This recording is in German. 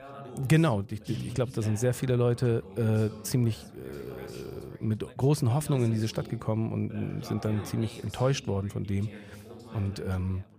Genau. Ich, ich glaube, da sind sehr viele Leute äh, ziemlich äh, mit großen Hoffnungen in diese Stadt gekommen und sind dann ziemlich enttäuscht worden von dem. Und ähm,